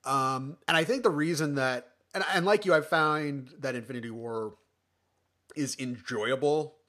Um, and I think the reason that, and, and like you, I find that Infinity War is enjoyable